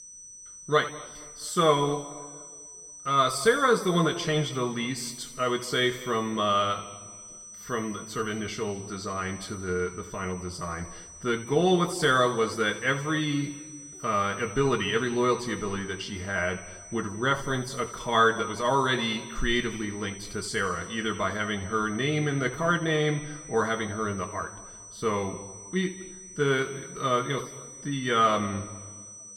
Right. So uh, Sarah is the one that changed the least, I would say, from uh, from the sort of initial design to the the final design. The goal with Sarah was that every uh, ability every loyalty ability that she had would reference a card that was already creatively linked to sarah either by having her name in the card name or having her in the art so we the uh you know the um